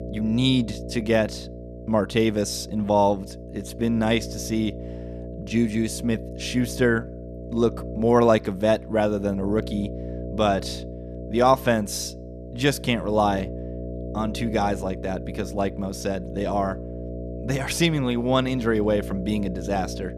You need to get Martavis involved. It's been nice to see Juju Smith Schuster. Look more like a vet rather than a rookie, but the offense just can't rely on two guys like that because, like Mo said, they are they are seemingly one injury away from being a disaster